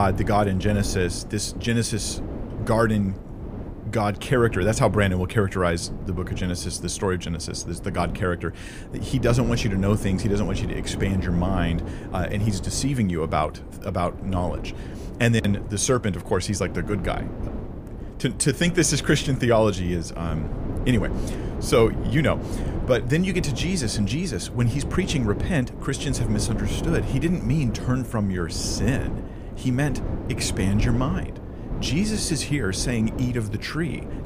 the God in Genesis, this Genesis Garden God character—that's how Brandon will characterize the Book of Genesis, the story of Genesis. This the God character. He doesn't want you to know things. He doesn't want you to expand your mind, uh, and he's deceiving you about about knowledge. And then the serpent, of course, he's like the good guy. To, to think this is Christian theology is, um anyway, so you know. But then you get to Jesus, and Jesus, when he's preaching repent, Christians have misunderstood. He didn't mean turn from your sin, he meant expand your mind. Jesus is here saying, eat of the tree.